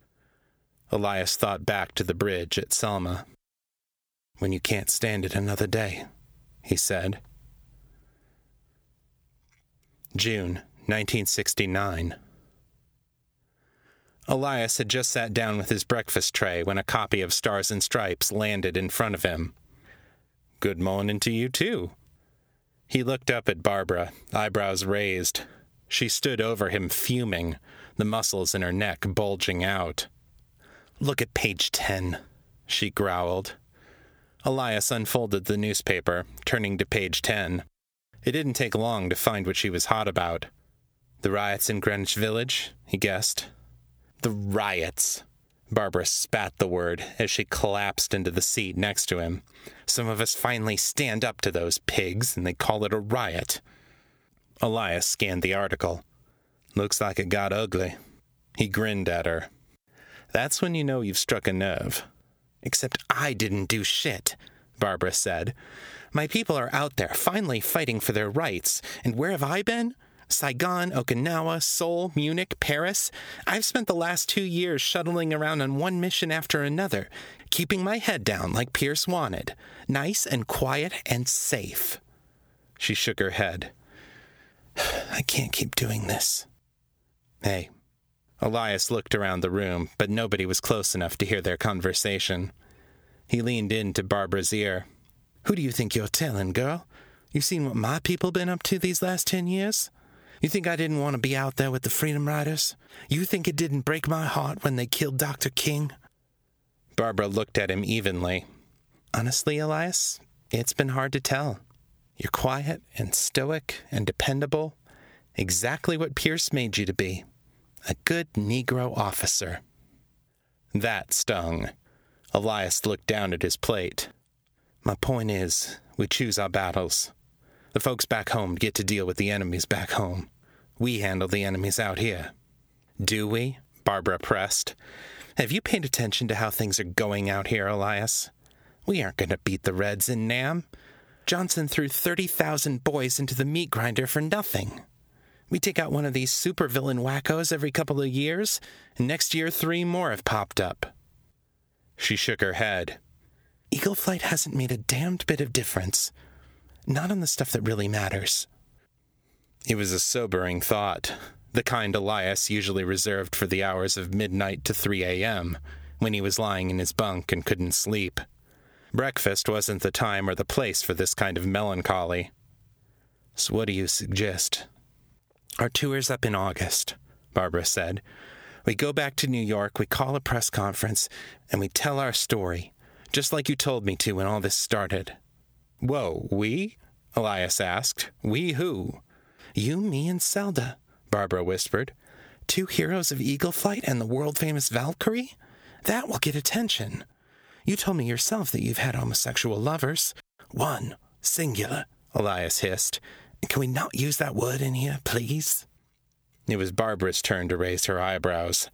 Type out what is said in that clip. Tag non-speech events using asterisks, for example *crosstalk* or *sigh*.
Elias thought back to the bridge at Selma. When you can't stand it another day, he said. June, 1969. Elias had just sat down with his breakfast tray when a copy of Stars and Stripes landed in front of him. Good morning to you, too. He looked up at Barbara, eyebrows raised. She stood over him fuming, the muscles in her neck bulging out. Look at page ten, she growled. Elias unfolded the newspaper, turning to page ten. It didn't take long to find what she was hot about. The riots in Greenwich Village, he guessed. The riots, Barbara spat the word as she collapsed into the seat next to him. Some of us finally stand up to those pigs and they call it a riot. Elias scanned the article. Looks like it got ugly. He grinned at her. That's when you know you've struck a nerve. Except I didn't do shit, Barbara said. My people are out there, finally fighting for their rights, and where have I been? Saigon, Okinawa, Seoul, Munich, Paris. I've spent the last two years shuttling around on one mission after another, keeping my head down like Pierce wanted. Nice and quiet and safe. She shook her head. *sighs* I can't keep doing this. Hey. Elias looked around the room, but nobody was close enough to hear their conversation. He leaned into Barbara's ear. Who do you think you're telling, girl? You seen what my people been up to these last ten years? You think I didn't want to be out there with the Freedom Riders? You think it didn't break my heart when they killed Dr. King? Barbara looked at him evenly. Honestly, Elias, it's been hard to tell. You're quiet and stoic and dependable. Exactly what Pierce made you to be a good Negro officer. That stung. Elias looked down at his plate. My point is, we choose our battles. The folks back home get to deal with the enemies back home. We handle the enemies out here. Do we? Barbara pressed. Have you paid attention to how things are going out here, Elias? We aren't going to beat the Reds in NAM. Johnson threw 30,000 boys into the meat grinder for nothing. We take out one of these supervillain wackos every couple of years, and next year three more have popped up. She shook her head. Eagle Flight hasn't made a damned bit of difference. Not on the stuff that really matters. It was a sobering thought, the kind Elias usually reserved for the hours of midnight to three AM, when he was lying in his bunk and couldn't sleep. Breakfast wasn't the time or the place for this kind of melancholy. So what do you suggest? Our tour's up in August, Barbara said. We go back to New York, we call a press conference, and we tell our story, just like you told me to when all this started. Whoa, we? Elias asked. We who? You, me, and Zelda, Barbara whispered. Two heroes of Eagle Flight and the world famous Valkyrie? That will get attention. You told me yourself that you've had homosexual lovers. One. Singular, Elias hissed. Can we not use that word in here, please? It was Barbara's turn to raise her eyebrows.